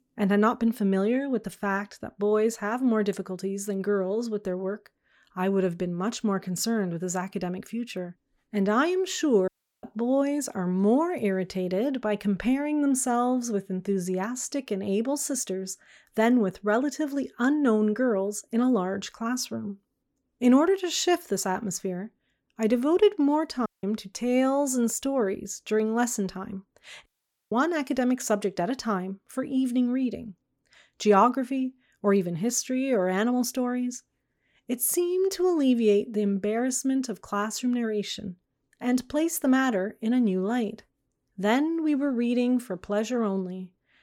and had not been familiar with the fact that boys have more difficulties than girls with their work, I would have been much more concerned with his academic future. And I am sure that boys are more irritated by comparing themselves with enthusiastic and able sisters than with relatively unknown girls in a large classroom. In order to shift this atmosphere, I devoted more time to tales and stories during lesson time one academic subject at a time for evening reading, geography, or even history or animal stories. It seemed to alleviate the embarrassment of classroom narration and place the matter in a new light. Then we were reading for pleasure only,